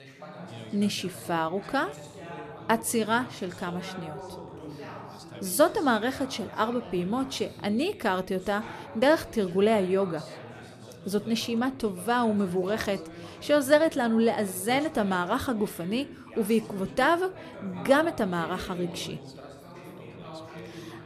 נשיפה ארוכה, עצירה של כמה שניות. זאת המערכת של ארבע פעימות שאני הכרתי אותה דרך תרגולי היוגה. זאת נשימה טובה ומבורכת שעוזרת לנו לאזן את המערך הגופני ובעקבותיו גם את המערך הרגשי.